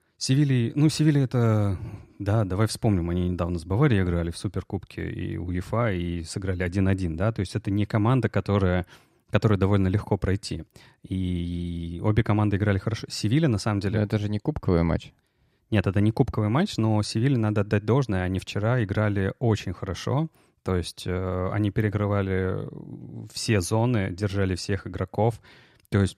Севили, ну, Севили это, да, давай вспомним, они недавно с Баварией играли в Суперкубке и УЕФА и сыграли 1-1, да, то есть это не команда, которая, которая довольно легко пройти. И обе команды играли хорошо. Севили на самом деле... Но это же не кубковый матч. Нет, это не кубковый матч, но Севиле надо отдать должное. Они вчера играли очень хорошо. То есть э, они перегрывали все зоны, держали всех игроков. То